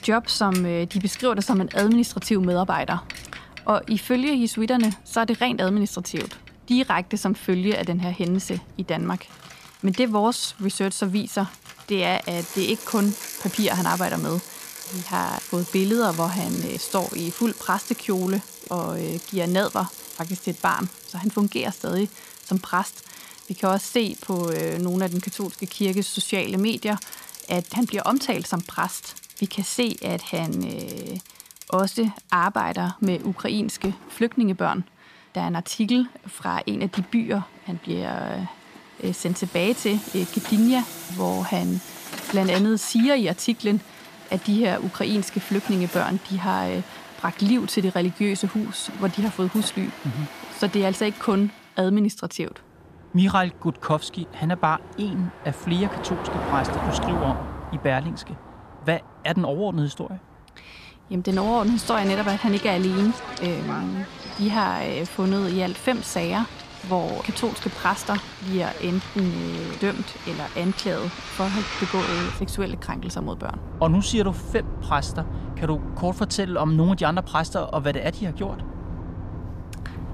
job, som øh, de beskriver det som en administrativ medarbejder. Og ifølge jesuiterne, så er det rent administrativt. Direkte som følge af den her hændelse i Danmark. Men det vores research så viser, det er, at det ikke kun er papir, han arbejder med. Vi har fået billeder, hvor han øh, står i fuld præstekjole og øh, giver nadver faktisk til et barn. Så han fungerer stadig som præst. Vi kan også se på øh, nogle af den katolske kirkes sociale medier, at han bliver omtalt som præst. Vi kan se, at han øh, også arbejder med ukrainske flygtningebørn. Der er en artikel fra en af de byer, han bliver øh, Sendt tilbage til Gdynia, hvor han blandt andet siger i artiklen, at de her ukrainske flygtningebørn de har bragt liv til det religiøse hus, hvor de har fået husly. Mm-hmm. Så det er altså ikke kun administrativt. Mikhail Gudkovski, han er bare en af flere katolske præster, du skriver om i Berlingske. Hvad er den overordnede historie? Jamen, den overordnede historie er netop, at han ikke er alene. Vi har fundet i alt fem sager hvor katolske præster bliver enten øh, dømt eller anklaget for at have begået seksuelle krænkelser mod børn. Og nu siger du fem præster. Kan du kort fortælle om nogle af de andre præster, og hvad det er, de har gjort?